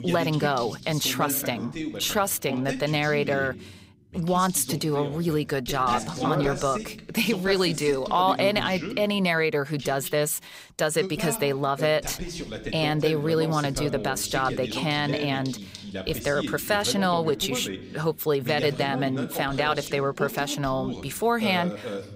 letting go and trusting, trusting that the narrator. Wants to do a really good job on your book. They really do all and I, any narrator who does this does it because they love it and they really want to do the best job they can. And if they're a professional, which you sh- hopefully vetted them and found out if they were professional beforehand,